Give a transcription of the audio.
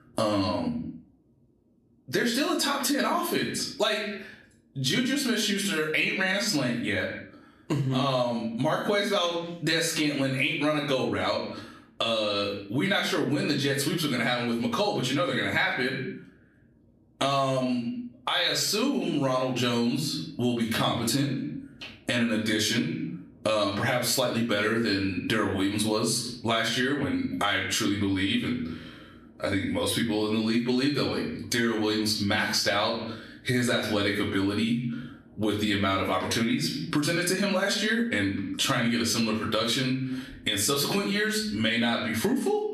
Um, they're still a top ten offense. Like Juju Smith Schuster ain't ran a slant yet. Mm-hmm. Um, Marquez Valdez Scantlin ain't run a go route uh we're not sure when the jet sweeps are going to happen with mccole but you know they're going to happen um i assume ronald jones will be competent and in an addition uh perhaps slightly better than daryl williams was last year when i truly believe and i think most people in the league believe that like daryl williams maxed out his athletic ability with the amount of opportunities presented to him last year and trying to get a similar production in subsequent years, may not be fruitful.